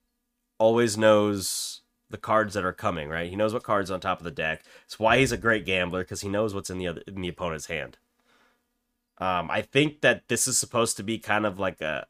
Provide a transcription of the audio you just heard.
always knows the cards that are coming. Right, he knows what cards are on top of the deck. That's why he's a great gambler because he knows what's in the other in the opponent's hand. Um, I think that this is supposed to be kind of like a